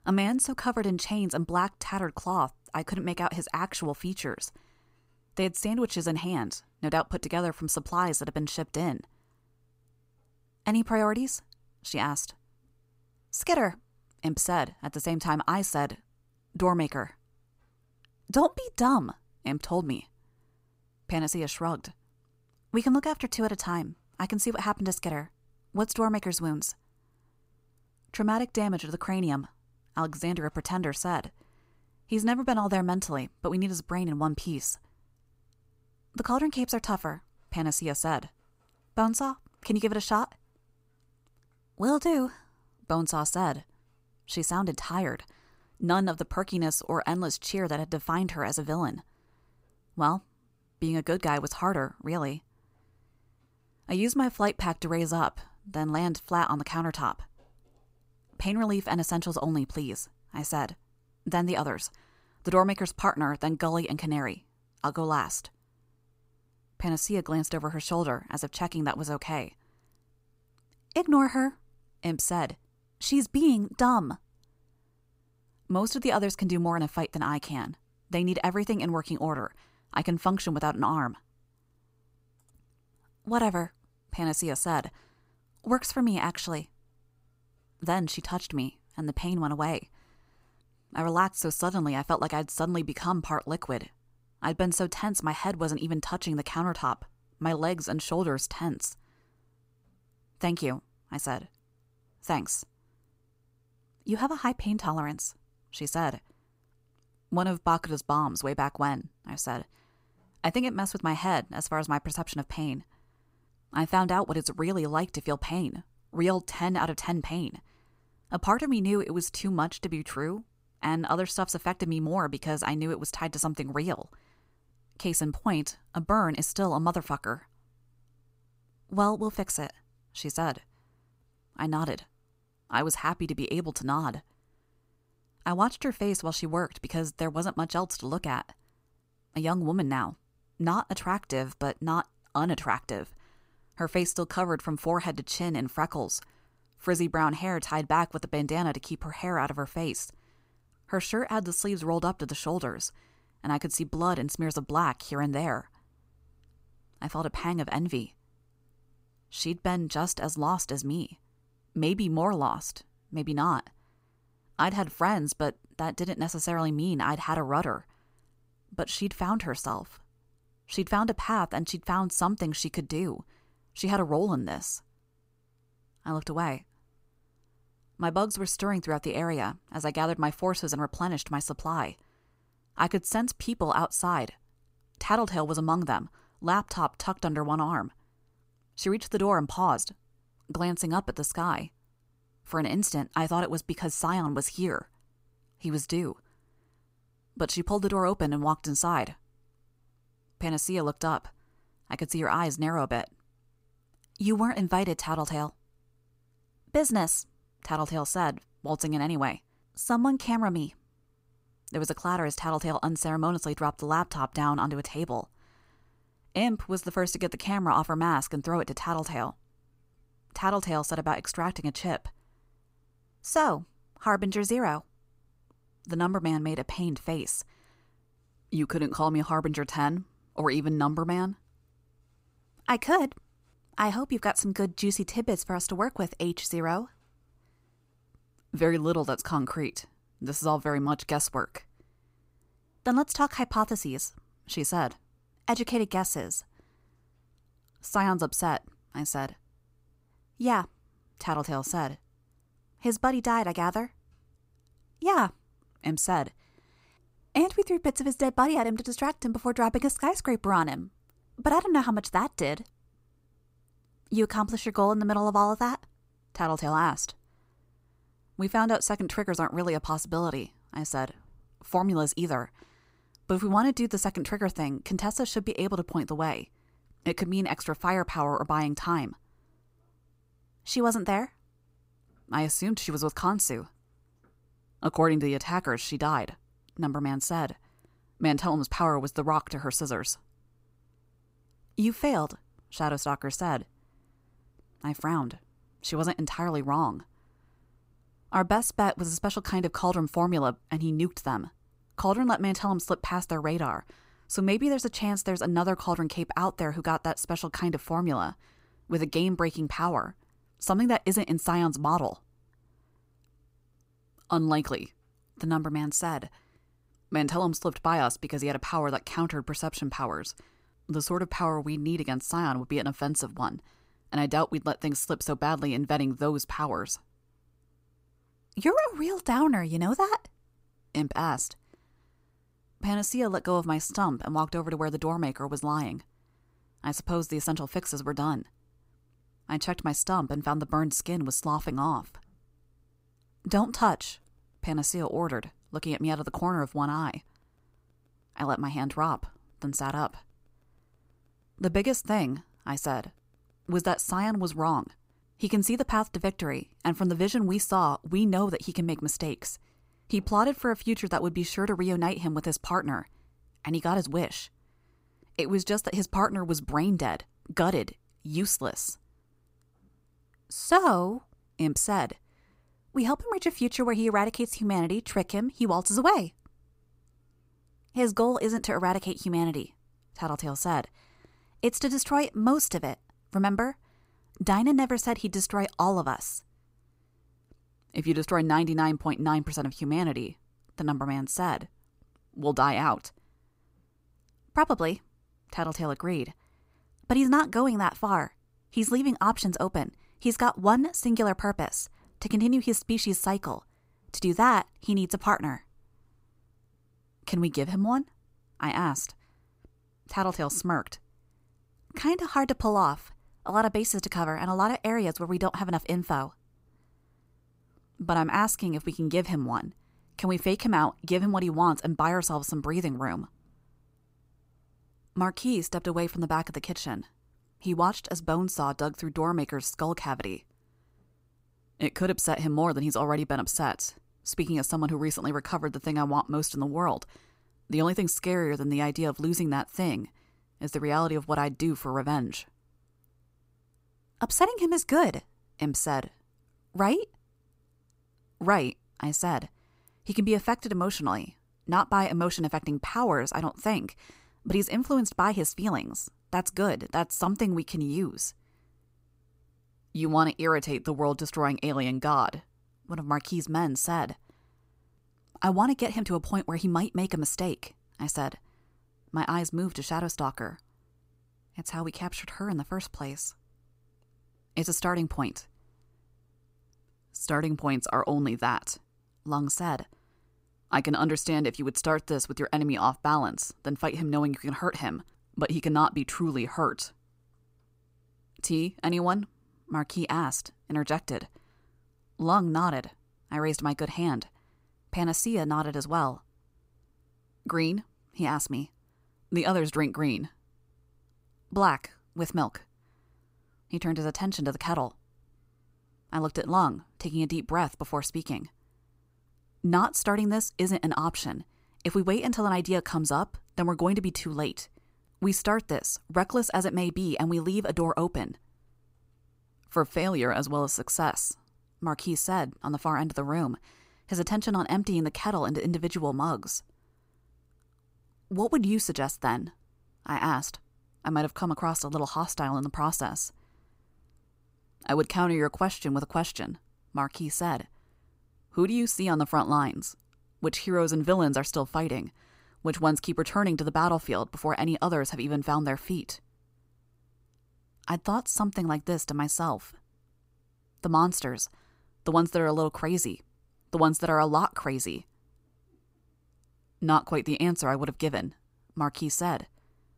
A man so covered in chains and black tattered cloth I couldn't make out his actual features. They had sandwiches in hand, no doubt put together from supplies that had been shipped in. Any priorities? she asked. Skitter, Imp said, at the same time I said, doormaker. Don't be dumb, Imp told me. Panacea shrugged. We can look after two at a time. I can see what happened to Skitter. What's Doormaker's wounds? Traumatic damage to the cranium, Alexandra Pretender said. He's never been all there mentally, but we need his brain in one piece. The cauldron capes are tougher, Panacea said. Bonesaw, can you give it a shot? Will do, Bonesaw said. She sounded tired. None of the perkiness or endless cheer that had defined her as a villain. Well. Being a good guy was harder, really. I used my flight pack to raise up, then land flat on the countertop. Pain relief and essentials only, please, I said. Then the others the Doormaker's partner, then Gully and Canary. I'll go last. Panacea glanced over her shoulder as if checking that was okay. Ignore her, Imp said. She's being dumb. Most of the others can do more in a fight than I can. They need everything in working order. I can function without an arm. Whatever, Panacea said. Works for me, actually. Then she touched me, and the pain went away. I relaxed so suddenly I felt like I'd suddenly become part liquid. I'd been so tense my head wasn't even touching the countertop, my legs and shoulders tense. Thank you, I said. Thanks. You have a high pain tolerance, she said. One of Bakra's bombs way back when, I said. I think it messed with my head as far as my perception of pain. I found out what it's really like to feel pain real 10 out of 10 pain. A part of me knew it was too much to be true, and other stuff's affected me more because I knew it was tied to something real. Case in point, a burn is still a motherfucker. Well, we'll fix it, she said. I nodded. I was happy to be able to nod. I watched her face while she worked because there wasn't much else to look at. A young woman now. Not attractive, but not unattractive. Her face still covered from forehead to chin in freckles, frizzy brown hair tied back with a bandana to keep her hair out of her face. Her shirt had the sleeves rolled up to the shoulders, and I could see blood and smears of black here and there. I felt a pang of envy. She'd been just as lost as me. Maybe more lost, maybe not. I'd had friends, but that didn't necessarily mean I'd had a rudder. But she'd found herself. She'd found a path and she'd found something she could do. She had a role in this. I looked away. My bugs were stirring throughout the area as I gathered my forces and replenished my supply. I could sense people outside. Tattletail was among them, laptop tucked under one arm. She reached the door and paused, glancing up at the sky. For an instant, I thought it was because Sion was here. He was due. But she pulled the door open and walked inside. Panacea looked up. I could see her eyes narrow a bit. You weren't invited, Tattletail. Business, Tattletail said, waltzing in anyway. Someone camera me. There was a clatter as Tattletail unceremoniously dropped the laptop down onto a table. Imp was the first to get the camera off her mask and throw it to Tattletail. Tattletail set about extracting a chip. So, Harbinger Zero. The number man made a pained face. You couldn't call me Harbinger Ten? Or even number man? I could. I hope you've got some good juicy tidbits for us to work with, H-Zero. Very little that's concrete. This is all very much guesswork. Then let's talk hypotheses, she said. Educated guesses. Scion's upset, I said. Yeah, Tattletail said. His buddy died, I gather? Yeah, M said. And we threw bits of his dead body at him to distract him before dropping a skyscraper on him. But I don't know how much that did. You accomplish your goal in the middle of all of that? Tattletale asked. We found out second triggers aren't really a possibility, I said. Formulas either. But if we want to do the second trigger thing, Contessa should be able to point the way. It could mean extra firepower or buying time. She wasn't there? I assumed she was with Kansu. According to the attackers, she died. Numberman said. Mantellum's power was the rock to her scissors. You failed, Shadowstalker said. I frowned. She wasn't entirely wrong. Our best bet was a special kind of cauldron formula, and he nuked them. Cauldron let Mantellum slip past their radar, so maybe there's a chance there's another cauldron cape out there who got that special kind of formula, with a game breaking power. Something that isn't in Scion's model. Unlikely, the number man said. Mantellum slipped by us because he had a power that countered perception powers. The sort of power we need against Scion would be an offensive one, and I doubt we'd let things slip so badly in vetting those powers. You're a real downer, you know that? Imp asked. Panacea let go of my stump and walked over to where the doormaker was lying. I suppose the essential fixes were done. I checked my stump and found the burned skin was sloughing off. Don't touch, Panacea ordered looking at me out of the corner of one eye i let my hand drop then sat up. "the biggest thing," i said, "was that scion was wrong. he can see the path to victory, and from the vision we saw, we know that he can make mistakes. he plotted for a future that would be sure to reunite him with his partner, and he got his wish. it was just that his partner was brain dead, gutted, useless." "so?" imp said. We help him reach a future where he eradicates humanity, trick him, he waltzes away. His goal isn't to eradicate humanity, Tattletail said. It's to destroy most of it. Remember? Dinah never said he'd destroy all of us. If you destroy 99.9% of humanity, the number man said, we'll die out. Probably, Tattletail agreed. But he's not going that far. He's leaving options open. He's got one singular purpose. To continue his species cycle. To do that, he needs a partner. Can we give him one? I asked. Tattletail smirked. Kinda hard to pull off. A lot of bases to cover and a lot of areas where we don't have enough info. But I'm asking if we can give him one. Can we fake him out, give him what he wants, and buy ourselves some breathing room? Marquis stepped away from the back of the kitchen. He watched as Bonesaw dug through Doormaker's skull cavity. It could upset him more than he's already been upset. Speaking as someone who recently recovered the thing I want most in the world, the only thing scarier than the idea of losing that thing is the reality of what I'd do for revenge. Upsetting him is good, Imp said. Right? Right, I said. He can be affected emotionally. Not by emotion affecting powers, I don't think, but he's influenced by his feelings. That's good. That's something we can use. You want to irritate the world destroying alien god, one of Marquis's men said. I want to get him to a point where he might make a mistake, I said. My eyes moved to Shadowstalker. It's how we captured her in the first place. It's a starting point. Starting points are only that, Lung said. I can understand if you would start this with your enemy off balance, then fight him knowing you can hurt him, but he cannot be truly hurt. T, anyone? Marquis asked, interjected. Lung nodded. I raised my good hand. Panacea nodded as well. Green? He asked me. The others drink green. Black, with milk. He turned his attention to the kettle. I looked at Lung, taking a deep breath before speaking. Not starting this isn't an option. If we wait until an idea comes up, then we're going to be too late. We start this, reckless as it may be, and we leave a door open. For failure as well as success, Marquis said on the far end of the room, his attention on emptying the kettle into individual mugs. What would you suggest then? I asked. I might have come across a little hostile in the process. I would counter your question with a question, Marquis said. Who do you see on the front lines? Which heroes and villains are still fighting? Which ones keep returning to the battlefield before any others have even found their feet? I'd thought something like this to myself. The monsters. The ones that are a little crazy. The ones that are a lot crazy. Not quite the answer I would have given, Marquis said.